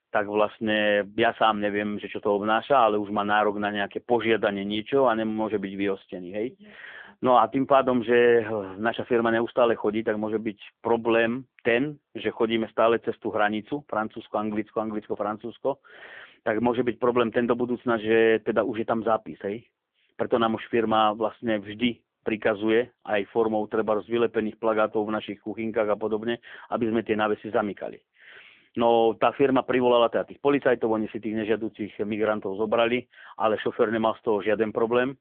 tak vlastne ja sám neviem, že čo to obnáša, ale už má nárok na nejaké požiadanie niečo a nemôže byť vyostený. Hej? No a tým pádom, že naša firma neustále chodí, tak môže byť problém ten, že chodíme stále cez tú hranicu, francúzsko, anglicko, anglicko, francúzsko, tak môže byť problém ten do budúcna, že teda už je tam zápis. Hej? Preto nám už firma vlastne vždy prikazuje aj formou treba z plagátov v našich kuchynkách a podobne, aby sme tie návesy zamykali. No, tá firma privolala teda tých policajtov, oni si tých nežiadúcich migrantov zobrali, ale šofér nemal z toho žiaden problém,